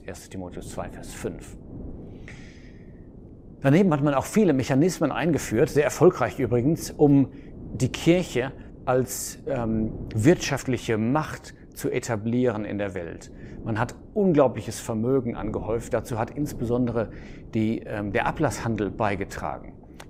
1. Timotheus 2, Vers 5. Daneben hat man auch viele Mechanismen eingeführt, sehr erfolgreich übrigens, um die Kirche als ähm, wirtschaftliche Macht zu etablieren in der Welt. Man hat unglaubliches Vermögen angehäuft, dazu hat insbesondere die, ähm, der Ablasshandel beigetragen.